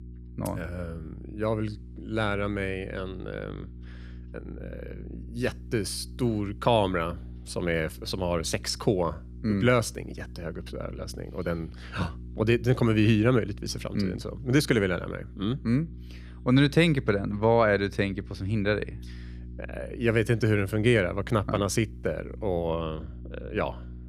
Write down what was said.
Någon. Jag vill lära mig en, en jättestor kamera som, är, som har 6K-upplösning. Mm. Jättehög upplösning. Och den, och det, den kommer vi hyra möjligtvis i framtiden. Mm. Så. Men det skulle jag vilja lära mig. Mm. Mm. och När du tänker på den, vad är det du tänker på som hindrar dig? Jag vet inte hur den fungerar, var knapparna mm. sitter och ja,